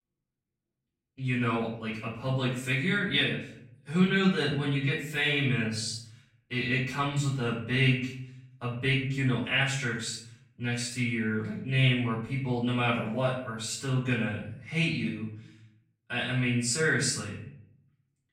you know, like a public figure. Yeah. Who knew that when you get famous, it, it comes with a big, a big, you know, asterisk. Next to your like name, where people no matter what are still gonna hate you. I, I mean, seriously,